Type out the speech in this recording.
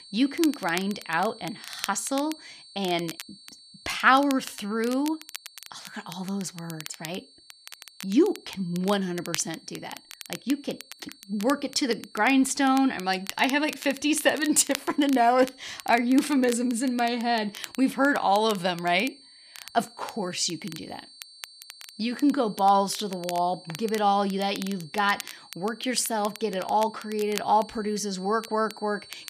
you can grind out and hustle and power through. Oh, look at all those words, right? You can 100% do that. Like you could work it to the grindstone. I'm like, I have like 57 different and now our euphemisms in my head. We've heard all of them, right? Of course you can do that. You can go balls to the wall, give it all you, that you've got, work yourself, get it all created, all produces, work, work, work,